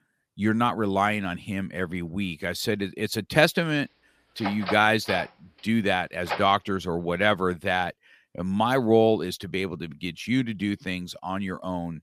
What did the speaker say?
you're not relying on him every week I said it, it's a testament to you guys that do that as doctors or whatever that my role is to be able to get you to do things on your own